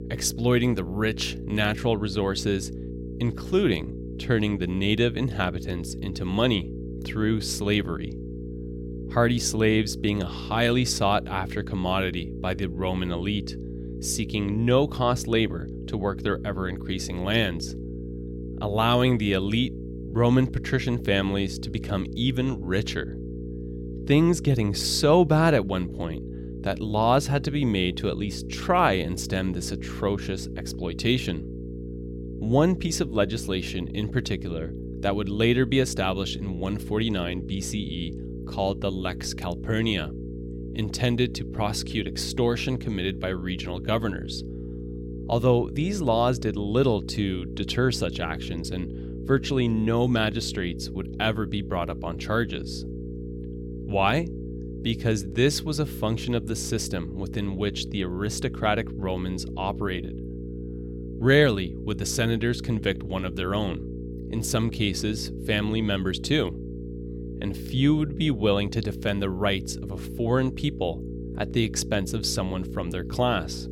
exploiting the rich natural resources, including turning the native inhabitants into money through slavery. Hardy slaves being a highly sought after commodity by the Roman elite, seeking no cost labor to work their ever increasing lands, allowing the elite Roman patrician families to become even richer. Things getting so bad at one point that laws had to be made to at least try and stem this atrocious exploitation. One piece of legislation in particular that would later be established in 149 BCE. Called the Lex Calpurnia, intended to prosecute extortion committed by regional governors, although these laws did little to deter such actions, and virtually no magistrates would ever be brought up on charges. Why? Because this was a function of the system within which the aristocratic Romans operated. Rarely would the senators convict one of their own, in some cases, family members too. And few would be willing to defend the rights of a foreign people at the expense of someone from their class.